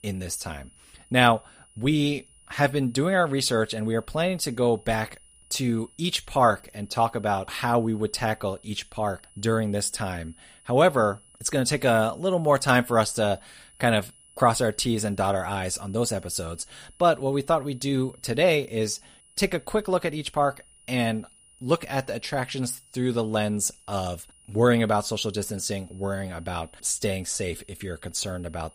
in this time? Now, we have been doing our research and we are planning to go back. To each park and talk about how we would tackle each park during this time. However, it's gonna take a little more time for us to kind of cross our T's and dot our I's on those episodes. But what we thought we'd do today is take a quick look at each park and look at the attractions through the lens of worrying about social distancing, worrying about staying safe if you're concerned about